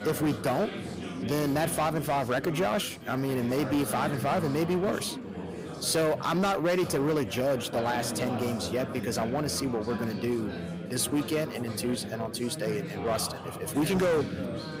If we don't, then that five and five record, Josh. I mean, it may be five and five, it may be worse. So I'm not ready to really judge the last ten games yet because I want to see what we're going to do this weekend and in Tuesday and on Tuesday in, in Ruston. If, if we can go.